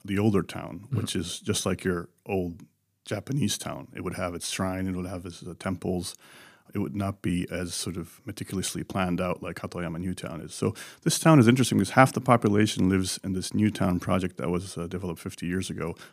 the older town, which mm-hmm. is just like your old Japanese town. It would have its shrine, it would have its uh, temples. It would not be as sort of meticulously planned out like Hatoyama New Town is. So this town is interesting because half the population lives in this new town project that was uh, developed fifty years ago.